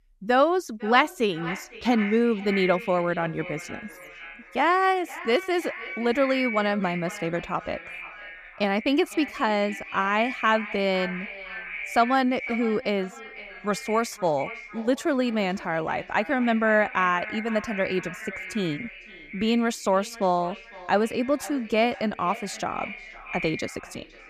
those blessings can move the needle forward on your business. Yes, this is literally one of my most favorite topics. And I think it's because I have been someone who is resourceful literally my entire life. I can remember at even the tender age of 16 being resourceful. I was able to get an office job at the age of 16.